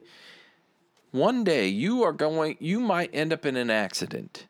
one day you are going you might end up in an accident